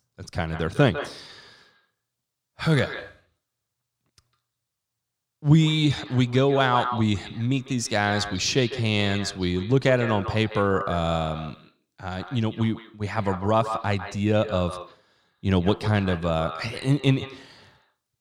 that's kind of their thing okay we we go out. We meet these guys. We shake hands. We look at it on paper. Um, uh, you know, we we have a rough idea of you know what kind of uh, and, and